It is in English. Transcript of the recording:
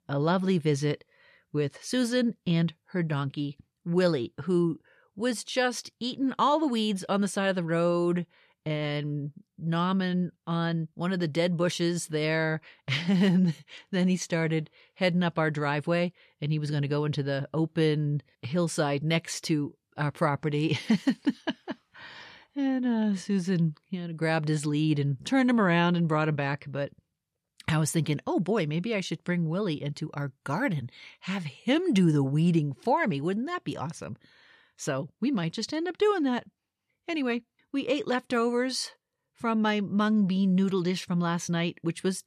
a lovely visit with susan and her donkey willie who was just eating all the weeds on the side of the road and Naaman on one of the dead bushes there. And then he started heading up our driveway and he was going to go into the open hillside next to our property. and, uh, Susan, you know, grabbed his lead and turned him around and brought him back. But I was thinking, Oh boy, maybe I should bring Willie into our garden, have him do the weeding for me. Wouldn't that be awesome? So we might just end up doing that anyway. We ate leftovers from my mung bean noodle dish from last night, which was